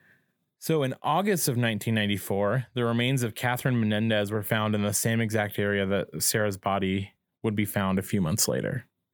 so in august of 1994 the remains of catherine menendez were found in the same exact area that sarah's body would be found a few months later